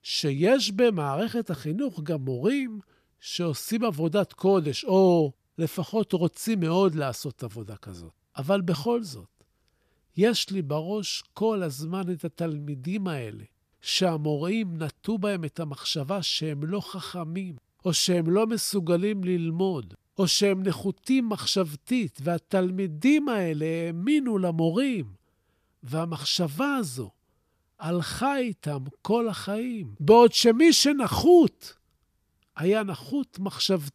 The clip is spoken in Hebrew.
שיש במערכת החינוך גם מורים שעושים עבודת קודש, או לפחות רוצים מאוד לעשות עבודה כזאת. אבל בכל זאת, יש לי בראש כל הזמן את התלמידים האלה. שהמורים נטו בהם את המחשבה שהם לא חכמים, או שהם לא מסוגלים ללמוד, או שהם נחותים מחשבתית, והתלמידים האלה האמינו למורים, והמחשבה הזו הלכה איתם כל החיים, בעוד שמי שנחות היה נחות